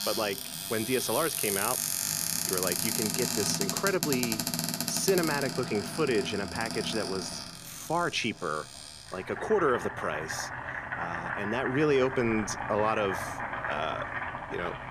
but like when dslrs came out, you were like, you can get this incredibly cinematic-looking footage in a package that was far cheaper, like a quarter of the price, uh, and that really opened a lot of, uh, you know,